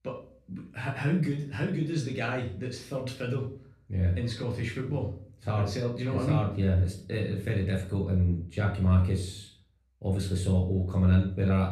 But how good how good is the guy that's third fiddle, yeah. in Scottish football? It's that's hard. El- do you know it's what I mean? It's hard. Yeah, it's, it, it's very difficult. And Jackie Marcus obviously saw it all coming in. Whether